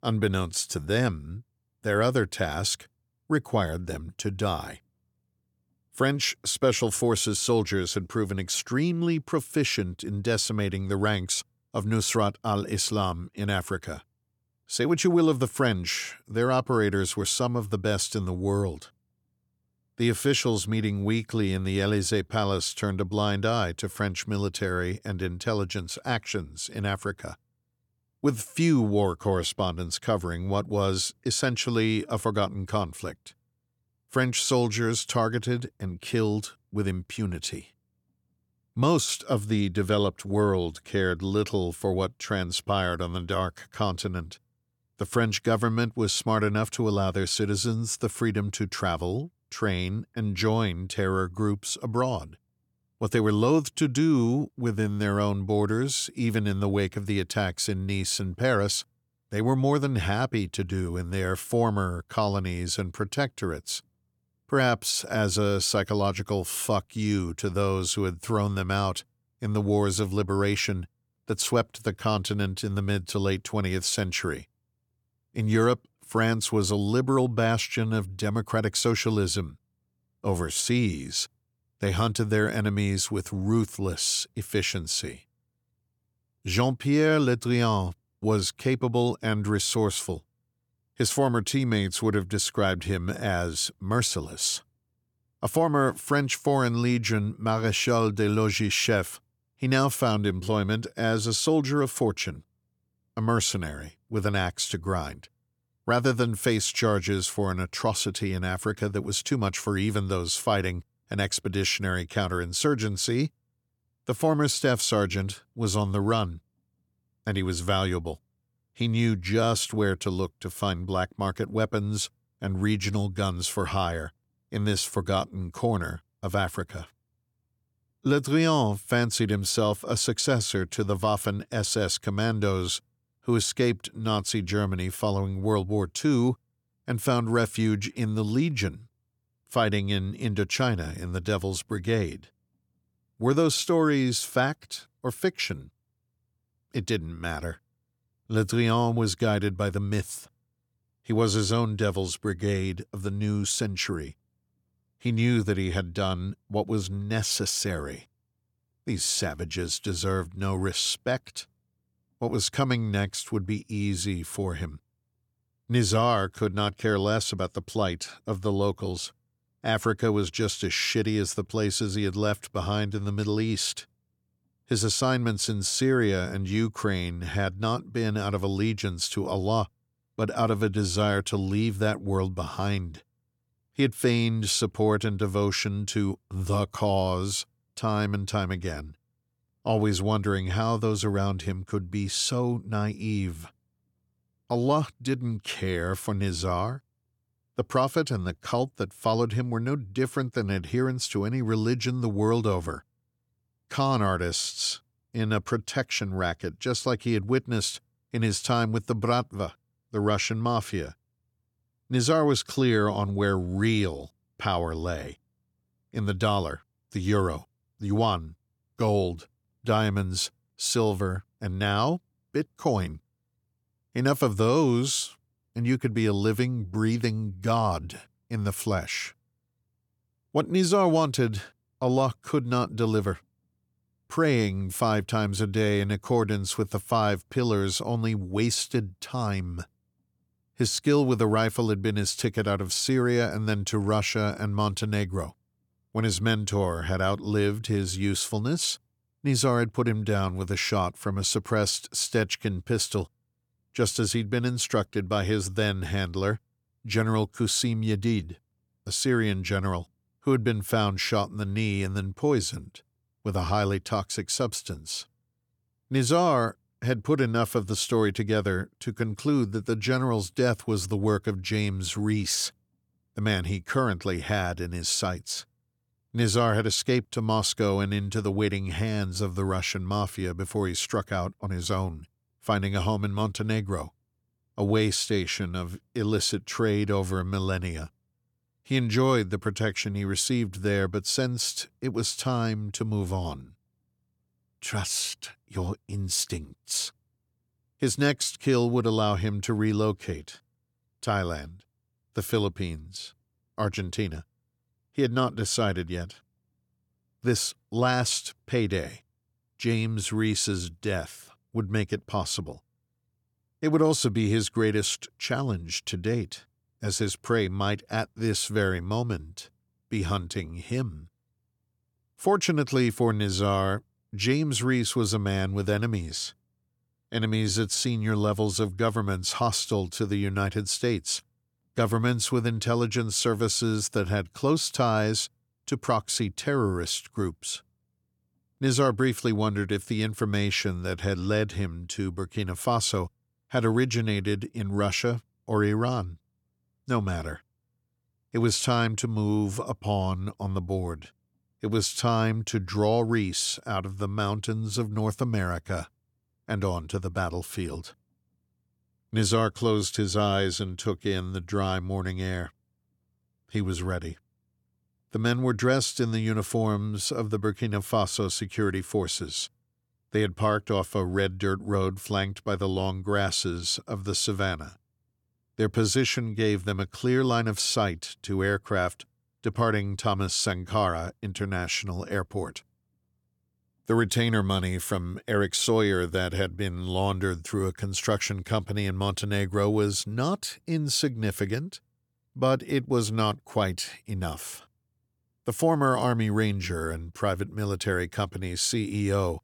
Unbeknownst to them, their other task required them to die. French Special Forces soldiers had proven extremely proficient in decimating the ranks of Nusrat al Islam in Africa. Say what you will of the French, their operators were some of the best in the world. The officials meeting weekly in the Elysée Palace turned a blind eye to French military and intelligence actions in Africa. With few war correspondents covering what was essentially a forgotten conflict, French soldiers targeted and killed with impunity. Most of the developed world cared little for what transpired on the dark continent. The French government was smart enough to allow their citizens the freedom to travel Train and join terror groups abroad. What they were loath to do within their own borders, even in the wake of the attacks in Nice and Paris, they were more than happy to do in their former colonies and protectorates, perhaps as a psychological fuck you to those who had thrown them out in the wars of liberation that swept the continent in the mid to late 20th century. In Europe, france was a liberal bastion of democratic socialism overseas they hunted their enemies with ruthless efficiency jean pierre le was capable and resourceful his former teammates would have described him as merciless. a former french foreign legion marechal de logis chef he now found employment as a soldier of fortune a mercenary with an axe to grind. Rather than face charges for an atrocity in Africa that was too much for even those fighting an expeditionary counterinsurgency, the former staff sergeant was on the run. And he was valuable. He knew just where to look to find black market weapons and regional guns for hire in this forgotten corner of Africa. Le Drian fancied himself a successor to the Waffen SS commandos. Who escaped Nazi Germany following World War II and found refuge in the Legion, fighting in Indochina in the Devil's Brigade? Were those stories fact or fiction? It didn't matter. Le Drian was guided by the myth. He was his own Devil's Brigade of the new century. He knew that he had done what was necessary. These savages deserved no respect. What was coming next would be easy for him. Nizar could not care less about the plight of the locals. Africa was just as shitty as the places he had left behind in the Middle East. His assignments in Syria and Ukraine had not been out of allegiance to Allah, but out of a desire to leave that world behind. He had feigned support and devotion to the cause time and time again always wondering how those around him could be so naive. Allah didn't care for Nizar. The Prophet and the cult that followed him were no different than adherence to any religion the world over. Khan artists in a protection racket, just like he had witnessed in his time with the Bratva, the Russian mafia. Nizar was clear on where real power lay. In the dollar, the euro, the yuan, gold. Diamonds, silver, and now Bitcoin. Enough of those, and you could be a living, breathing God in the flesh. What Nizar wanted, Allah could not deliver. Praying five times a day in accordance with the five pillars only wasted time. His skill with a rifle had been his ticket out of Syria and then to Russia and Montenegro, when his mentor had outlived his usefulness. Nizar had put him down with a shot from a suppressed Stechkin pistol, just as he'd been instructed by his then handler, General Kusim Yadid, a Syrian general, who had been found shot in the knee and then poisoned with a highly toxic substance. Nizar had put enough of the story together to conclude that the general's death was the work of James Reese, the man he currently had in his sights. Nizar had escaped to Moscow and into the waiting hands of the Russian mafia before he struck out on his own, finding a home in Montenegro, a way station of illicit trade over millennia. He enjoyed the protection he received there, but sensed it was time to move on. Trust your instincts. His next kill would allow him to relocate Thailand, the Philippines, Argentina. He had not decided yet. This last payday, James Reese's death, would make it possible. It would also be his greatest challenge to date, as his prey might, at this very moment, be hunting him. Fortunately for Nizar, James Reese was a man with enemies enemies at senior levels of governments hostile to the United States governments with intelligence services that had close ties to proxy terrorist groups. Nizar briefly wondered if the information that had led him to Burkina Faso had originated in Russia or Iran. No matter. It was time to move upon on the board. It was time to draw Reese out of the mountains of North America and onto the battlefield. Nizar closed his eyes and took in the dry morning air. He was ready. The men were dressed in the uniforms of the Burkina Faso security forces. They had parked off a red dirt road flanked by the long grasses of the savanna. Their position gave them a clear line of sight to aircraft departing Thomas Sankara International Airport. The retainer money from Eric Sawyer that had been laundered through a construction company in Montenegro was not insignificant, but it was not quite enough. The former Army Ranger and private military company CEO